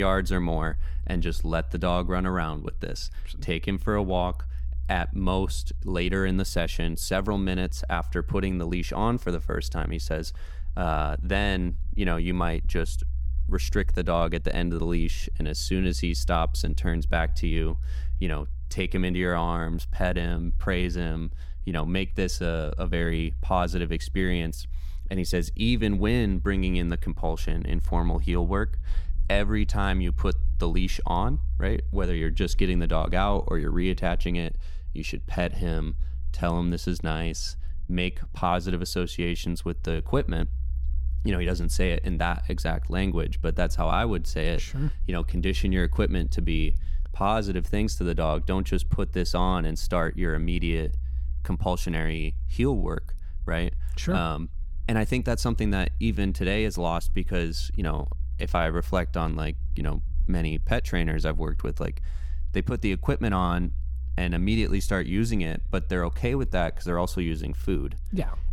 or more and just let the dog run around with this Absolutely. take him for a walk at most later in the session several minutes after putting the leash on for the first time he says uh, then you know you might just restrict the dog at the end of the leash and as soon as he stops and turns back to you you know take him into your arms pet him praise him you know make this a, a very positive experience and he says, even when bringing in the compulsion in formal heel work, every time you put the leash on, right, whether you're just getting the dog out or you're reattaching it, you should pet him, tell him this is nice, make positive associations with the equipment. You know, he doesn't say it in that exact language, but that's how I would say it. Sure. You know, condition your equipment to be positive things to the dog. Don't just put this on and start your immediate compulsionary heel work, right? Sure. Um, and I think that's something that even today is lost because you know if I reflect on like you know many pet trainers I've worked with like they put the equipment on and immediately start using it but they're okay with that because they're also using food yeah